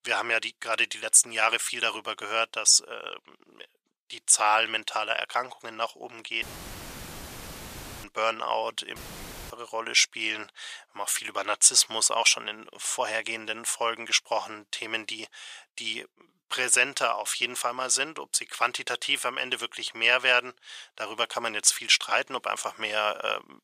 Wir haben ja die, gerade die letzten Jahre viel darüber gehört, dass... Äh, die Zahl mentaler Erkrankungen nach oben geht, Depressionen, Burnout immer größere Rolle spielen. Wir haben auch viel über Narzissmus auch schon in vorhergehenden Folgen gesprochen. Themen, die, die präsenter auf jeden Fall mal sind, ob sie quantitativ am Ende wirklich mehr werden. Darüber kann man jetzt viel streiten, ob einfach mehr